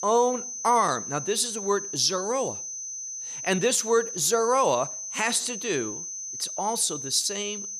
own arm now this is the word zeruah and this word zeruah has to do it's also the same